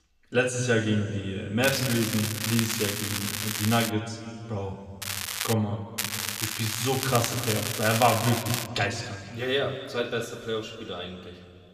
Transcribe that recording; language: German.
letztes Jahr gegen die Mavs gewesen, dieses Jahr gegen die Nuggets. Bro, come on. Du spielst so krasse Playoffs, weil er war wirklich geistkrank. Ja, ja, zweitbester Playoffspieler Spieler eigentlich.